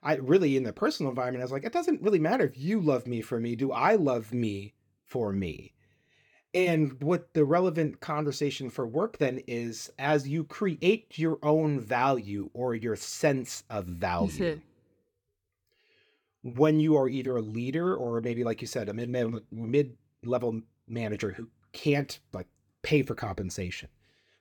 I really in the personal environment, I was like, it doesn't really matter if you love me for me. Do I love me for me? And what the relevant conversation for work then is as you create your own value or your sense of value, when you are either a leader or maybe, like you said, a mid-level, mid-level manager who can't like pay for compensation.